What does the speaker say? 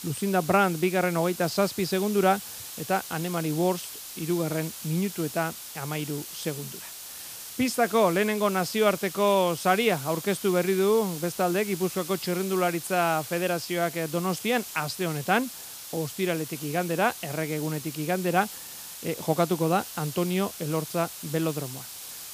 Luzinda Brandt bigarren hogeita zazpi segundura, eta Anemari Worst irugarren minutu eta amairu segundura. Pistako lehenengo nazioarteko saria aurkeztu berri du bestalde, Gipuzkoako Txirrindularitza Federazioak Donostian aste honetan ostiraletik igandera, errege egunetik igandera, eh, jokatuko da Antonio Elortza Belodromoan.